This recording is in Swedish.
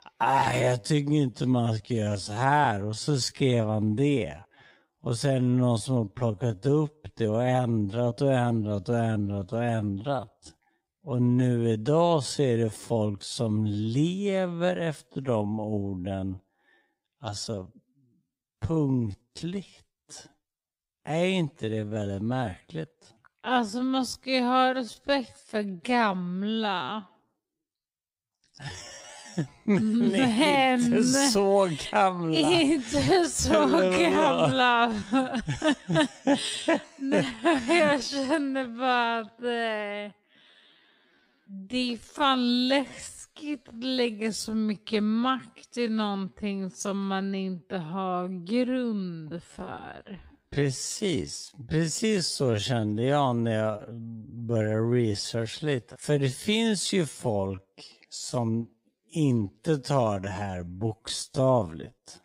jag tycker inte man ska göra så här, och så skrev han det. Och sen är det någon som har plockat upp det och ändrat och ändrat och ändrat och ändrat. Och nu idag så är det folk som lever efter de orden, alltså punktligt. Är inte det väldigt märkligt? Alltså man ska ju ha respekt för gamla. Men, Men inte så gamla. Inte så gamla. Nej, jag kände bara att eh, det är fan läskigt att lägga så mycket makt i någonting som man inte har grund för. Precis, precis så kände jag när jag började research lite. För det finns ju folk som inte tar det här bokstavligt.